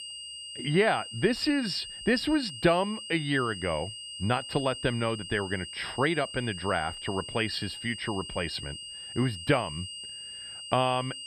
yeah, this is this was dumb a year ago not to let them know that they were going to trade up in the draft to replace his future replacement. It was dumb. Um